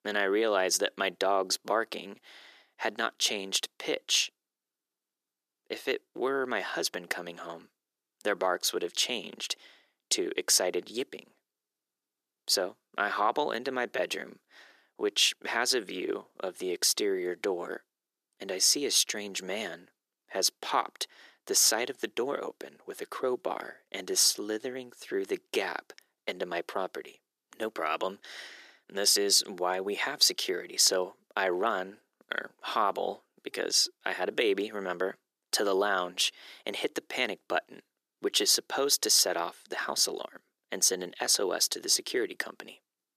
And I realized that my dog's barking had not changed pitch. If it were my husband coming home, their barks would have changed to excited yipping. So I hobble into my bedroom, which has a view of the exterior door, and I see a strange man. Has popped the side of the door open with a crowbar and is slithering through the gap into my property. No problem. This is why we have security. So I run or hobble because I had a baby, remember, to the lounge and hit the panic button, which is supposed to set off the house alarm and send an SOS to the security company.